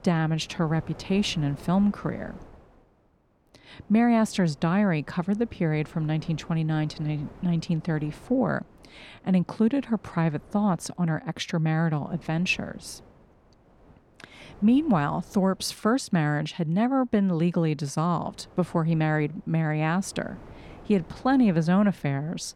damaged her reputation and film career. Mary Astor's diary covered the period from 1929 to 1934 and included her private thoughts on her extramarital adventures. Meanwhile, Thorpe's first marriage had never been legally dissolved before he married Mary Astor. He had plenty of his own affairs,